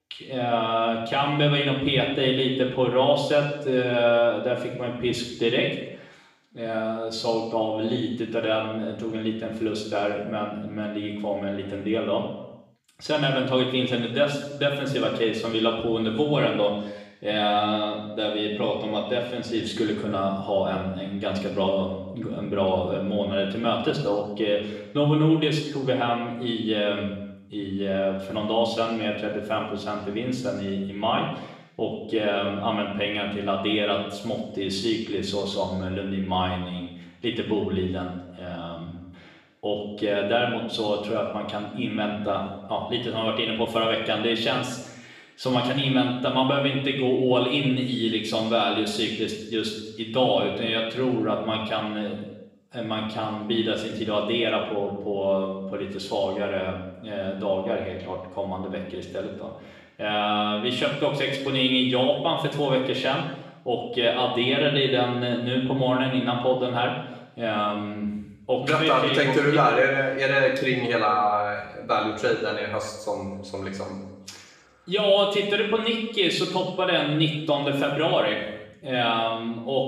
Eh, Kambi var inne och i lite på raset. Eh, där fick man en pisk direkt. Eh, sålt av lite av den. Tog en liten förlust där, men, men ligger kvar med en liten del. då. Sen även tagit vinster i des- defensiva case som vi la på under våren, då, eh, där vi pratade om att defensiv skulle kunna ha en, en ganska bra, bra månad till mötes. Då. Och, eh, Novo Nordisk tog vi hem i, i, för några dag sen med 35 i vinsten i, i maj och eh, använt pengarna till adderat smått i cykliskt såsom Lundin Mining, lite Boliden. Eh, och, eh, däremot så tror jag att man kan invänta Ja, lite som vi varit inne på förra veckan. Det känns som man kan invänta. Man behöver inte gå all in i liksom Value cykliskt just idag, utan jag tror att man kan, man kan bidra sin tid och addera på, på, på lite svagare dagar helt klart kommande veckor istället. Då. Vi köpte också exponering i Japan för två veckor sedan och adderade i den nu på morgonen innan podden här. Berätta, hur tänker du där? Är det, är det kring hela value-traden i höst som, som liksom...? Ja, tittar du på Nicky så toppade den 19 februari ehm,